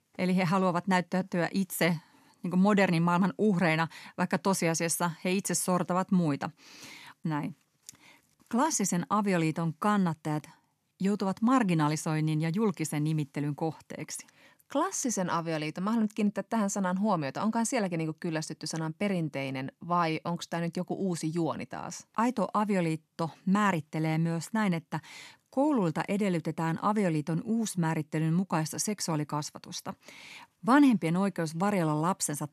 he haluavat näyttää työ itse niin kuin modernin maailman uhreina, vaikka tosiasiassa he itse sortavat muita. Näin. Klassisen avioliiton kannattajat joutuvat marginalisoinnin ja julkisen nimittelyn kohteeksi klassisen avioliiton, mä haluan nyt kiinnittää tähän sanan huomiota. Onko sielläkin niin kyllästytty sanan perinteinen vai onko tämä nyt joku uusi juoni taas? Aito avioliitto määrittelee myös näin, että koululta edellytetään avioliiton uusmäärittelyn mukaista seksuaalikasvatusta. Vanhempien oikeus varjella lapsensa